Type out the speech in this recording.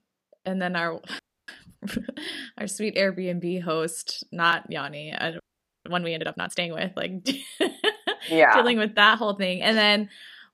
and then our. Our sweet Airbnb host, not Yanni, one we ended up not staying with, like yeah. dealing with that whole thing. And then